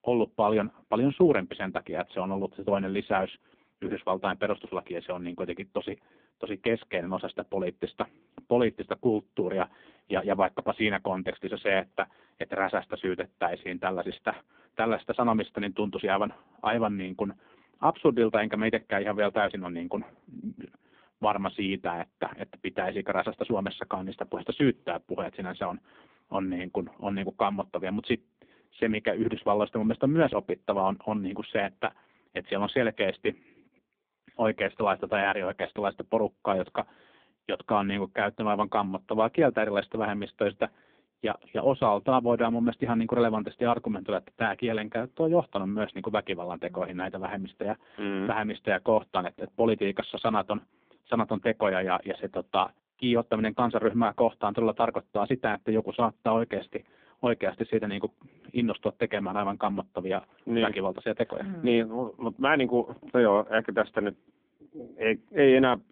ollut, paljon, paljon suurempi sen takia, että se on ollut se toinen lisäys Yhdysvaltain perustuslaki ja se on niin kuitenkin tosi, tosi, keskeinen osa sitä poliittista, poliittista kulttuuria ja, ja, vaikkapa siinä kontekstissa se, että, että räsästä syytettäisiin tällaisista, tällaista sanomista, niin tuntuisi aivan, aivan niin kuin absurdilta, enkä me itsekään ihan vielä täysin on niin kuin, varma siitä, että, että pitäisi rasasta Suomessakaan niistä puheista syyttää puheet. Sinänsä on, on, niin kuin, on niin kuin kammottavia, mutta sitten se, mikä Yhdysvalloista mun mielestä on myös opittava, on, on niin kuin se, että, että, siellä on selkeästi oikeistolaista tai äärioikeistolaista porukkaa, jotka, jotka, on niin kuin käyttänyt aivan kammottavaa kieltä erilaisista vähemmistöistä, ja, ja osaltaan voidaan mun mielestä ihan niinku relevantisti argumentoida, että tämä kielenkäyttö on johtanut myös niinku väkivallan tekoihin näitä vähemmistöjä, mm. vähemmistöjä kohtaan. Että et politiikassa sanaton sanat on tekoja ja, ja se tota, kiihottaminen kansaryhmää kohtaan todella tarkoittaa sitä, että joku saattaa oikeasti, oikeasti siitä niinku innostua tekemään aivan kammottavia niin. väkivaltaisia tekoja. Mm. Niin, mutta mä niin kuin, no joo, ehkä tästä nyt. Ei, ei enää